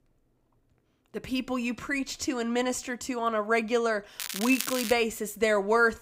The people you preach to and minister to on a regular, weekly basis, they're